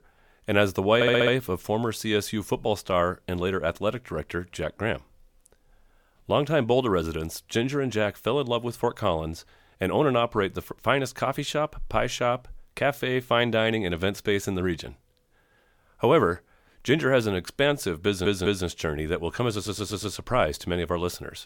and as the wife of former CSU football star and later athletic director Jack Graham. Longtime Boulder residents, Ginger and Jack fell in love with Fort Collins and own and operate the finest coffee shop, pie shop, cafe, fine dining, and event space in the region. However, Ginger has an expansive business journey that will come as a surprise to many of our listeners.